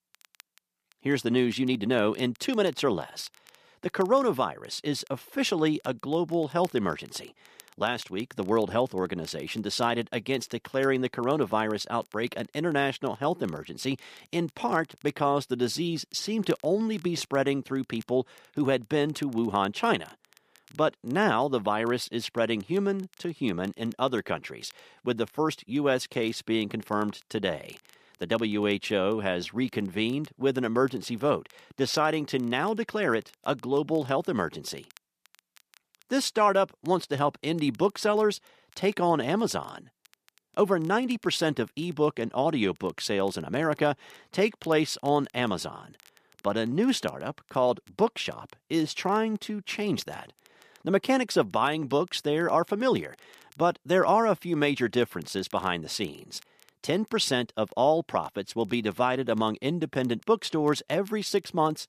here's the news you need to know in two minutes or less the coronavirus is officially a global health emergency last week the world health organization decided against declaring the coronavirus outbreak an international health emergency in part because the disease seemed to only be spreading through people who had been to wuhan china but now the virus is spreading human to human in other countries, with the first U.S. case being confirmed today. The WHO has reconvened with an emergency vote, deciding to now declare it a global health emergency. This startup wants to help indie booksellers take on Amazon. Over 90% of ebook and audiobook sales in America take place on Amazon. But a new startup called Bookshop is trying to change that. The mechanics of buying books there are familiar, but there are a few major differences behind the scenes. 10% of all profits will be divided among independent bookstores every six months